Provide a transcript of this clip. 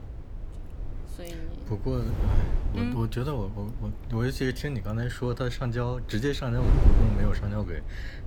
所以不过，哎，我我觉得我我、嗯、我，尤其是听你刚才说他上交直接上交给故宫，没有上交给